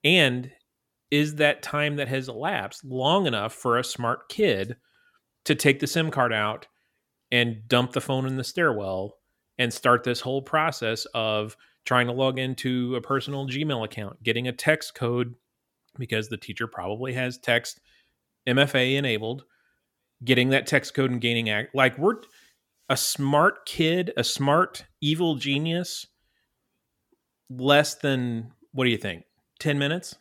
And is that time that has elapsed long enough for a smart kid to take the SIM card out and dump the phone in the stairwell? and start this whole process of trying to log into a personal Gmail account, getting a text code because the teacher probably has text MFA enabled, getting that text code and gaining act like we're a smart kid, a smart evil genius, less than, what do you think? 10 minutes